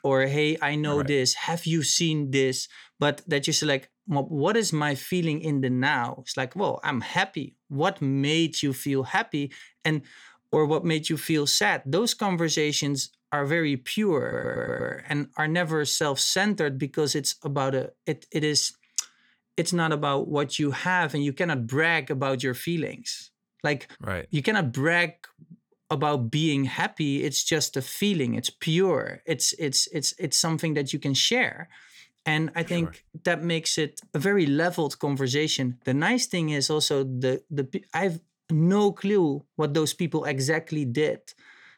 or hey, I know right. this. Have you seen this? But that you say, like, what is my feeling in the now? It's like, well, I'm happy. What made you feel happy? And or what made you feel sad? Those conversations are very pure and are never self-centered because it's about a it it is it's not about what you have and you cannot brag about your feelings. Like right you cannot brag about being happy, it's just a feeling. It's pure. It's it's it's it's something that you can share. And I sure. think that makes it a very leveled conversation. The nice thing is also the the I have no clue what those people exactly did